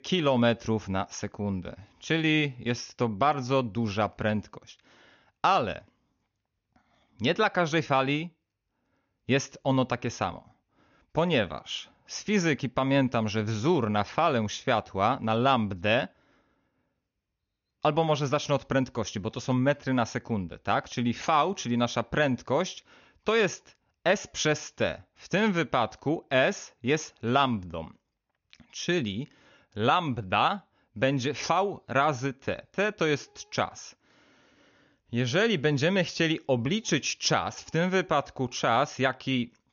kilometrów na sekundę, czyli jest to bardzo duża prędkość. Ale nie dla każdej fali jest ono takie samo, ponieważ z fizyki pamiętam, że wzór na falę światła, na lambda, albo może zacznę od prędkości, bo to są metry na sekundę, tak? czyli V, czyli nasza prędkość, to jest s przez t. W tym wypadku s jest lambda. Czyli lambda będzie v razy t. T to jest czas. Jeżeli będziemy chcieli obliczyć czas, w tym wypadku czas, jaki,